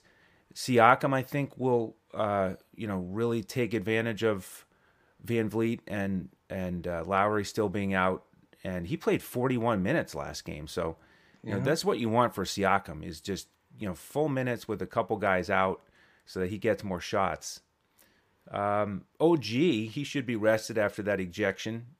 Siakam, I think, will uh you know really take advantage of Van Vleet and and uh, Lowry still being out. And he played 41 minutes last game. So, you yeah. know, that's what you want for Siakam is just, you know, full minutes with a couple guys out so that he gets more shots. Um, OG, he should be rested after that ejection.